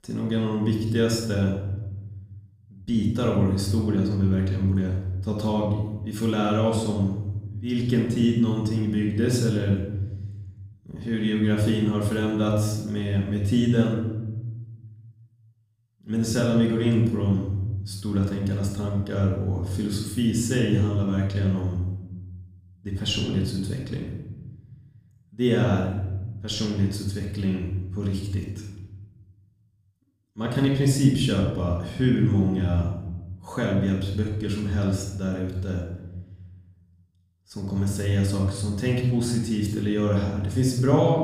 Det är nog en av de viktigaste bitar av vår historia som vi verkligen borde ta tag i Vi får lära oss om vilken tid någonting byggdes eller hur geografin har förändrats med, med tiden Men det är sällan vi går in på de stora tänkarnas tankar och filosofi i sig handlar verkligen om det är personlighetsutveckling det är personlighetsutveckling på riktigt man kan i princip köpa hur många självhjälpsböcker som helst där ute som kommer säga saker som tänk positivt eller gör det här det finns bra